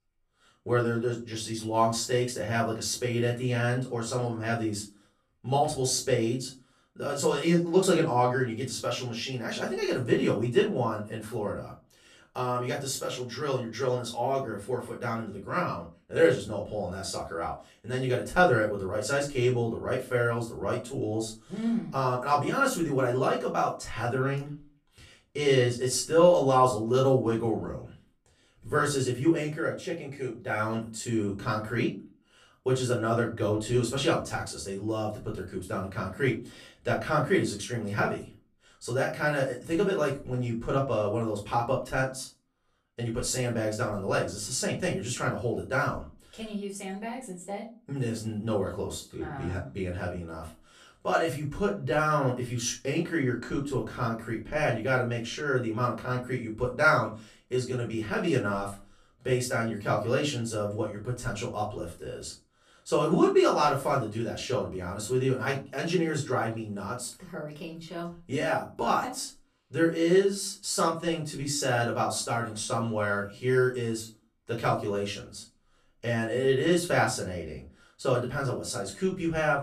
where they're, there's just these long stakes that have like a spade at the end, or some of them have these multiple spades. Uh, so it looks like an auger, and you get the special machine. Actually, I think I got a video. We did one in Florida. Um, you got this special drill, and you're drilling this auger four foot down into the ground, and there's just no pulling that sucker out. And then you got to tether it with the right size cable, the right ferrules, the right tools. Mm. Um, and I'll be honest with you. What I like about tethering is it still allows a little wiggle room versus if you anchor a chicken coop down to concrete which is another go-to especially out in texas they love to put their coops down to concrete that concrete is extremely heavy so that kind of think of it like when you put up a one of those pop-up tents and you put sandbags down on the legs it's the same thing you're just trying to hold it down can you use sandbags instead there's nowhere close to oh. being heavy enough but if you put down, if you anchor your coop to a concrete pad, you got to make sure the amount of concrete you put down is going to be heavy enough based on your calculations of what your potential uplift is. So it would be a lot of fun to do that show to be honest with you and I engineers drive me nuts, the hurricane show. Yeah, but okay. there is something to be said about starting somewhere. Here is the calculations and it is fascinating. So it depends on what size coop you have,